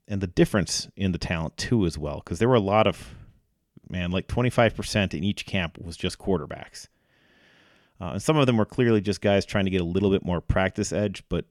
and the difference in the talent too as well because there were a lot of, man, like 25 percent in each camp was just quarterbacks. Uh, and some of them were clearly just guys trying to get a little bit more practice edge but